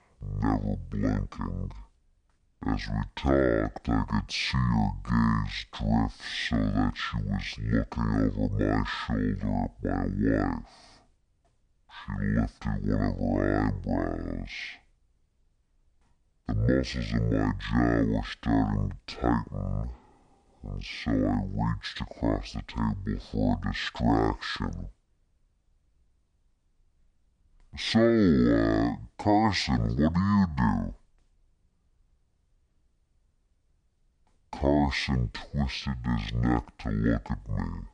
never blinking. As we talked, I could see her gaze drift so that she was looking over my shoulder at my wife. She lifted one of her eyebrows. The muscles in my jaw were starting to tighten, and so I reached across the table for a distraction. So, uh, Carson, what do you do? Carson twisted his neck to look at me,